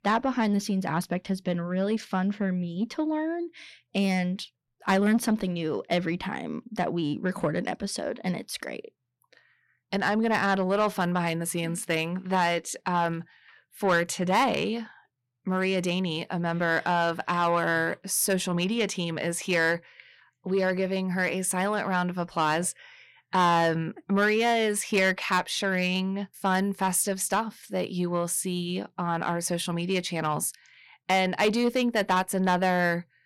that behind the scenes aspect has been really fun for me to learn. And I learned something new every time that we record an episode, and it's great. And I'm going to add a little fun behind the scenes thing that um, for today, Maria Daney, a member of our social media team, is here. We are giving her a silent round of applause. Um, Maria is here capturing fun, festive stuff that you will see on our social media channels. And I do think that that's another